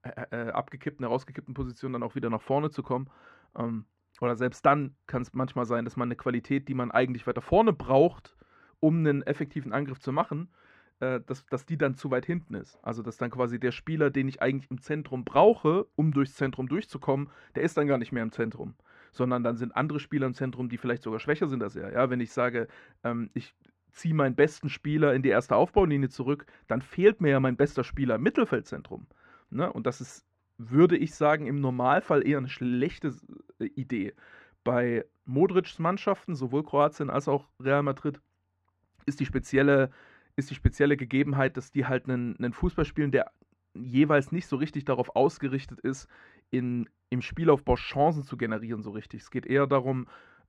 äh, abgekippten, herausgekippten Position dann auch wieder nach vorne zu kommen. Ähm, oder selbst dann kann es manchmal sein, dass man eine Qualität, die man eigentlich weiter vorne braucht, um einen effektiven Angriff zu machen, dass, dass die dann zu weit hinten ist. Also, dass dann quasi der Spieler, den ich eigentlich im Zentrum brauche, um durchs Zentrum durchzukommen, der ist dann gar nicht mehr im Zentrum. Sondern dann sind andere Spieler im Zentrum, die vielleicht sogar schwächer sind als er. Ja, Wenn ich sage, ähm, ich ziehe meinen besten Spieler in die erste Aufbaulinie zurück, dann fehlt mir ja mein bester Spieler im Mittelfeldzentrum. Ne? Und das ist, würde ich sagen, im Normalfall eher eine schlechte Idee. Bei Modrics Mannschaften, sowohl Kroatien als auch Real Madrid, ist die spezielle ist die spezielle Gegebenheit, dass die halt einen, einen Fußball spielen, der jeweils nicht so richtig darauf ausgerichtet ist, in, im Spielaufbau Chancen zu generieren, so richtig. Es geht eher darum,